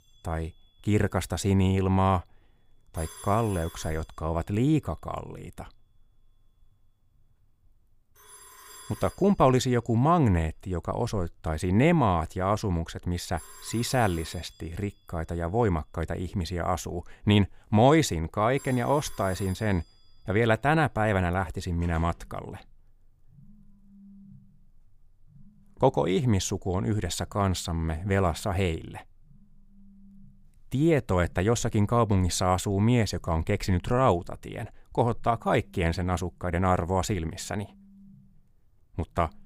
tai kirkasta siniilmaa tai kalleuksia, jotka ovat liikakalliita. Mutta kumpa olisi joku magneetti, joka osoittaisi nemaat ja asumukset, missä sisällisesti rikkaita ja voimakkaita ihmisiä asuu, niin moisin kaiken ja ostaisin sen, ja vielä tänä päivänä lähtisin minä matkalle. Koko ihmissuku on yhdessä kanssamme velassa heille tieto, että jossakin kaupungissa asuu mies, joka on keksinyt rautatien, kohottaa kaikkien sen asukkaiden arvoa silmissäni. Mutta